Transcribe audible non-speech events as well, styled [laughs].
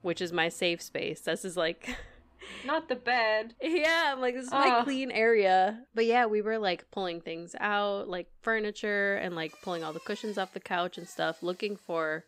which is my safe space this is like [laughs] not the bed yeah i'm like this is my uh. clean area but yeah we were like pulling things out like furniture and like pulling all the cushions off the couch and stuff looking for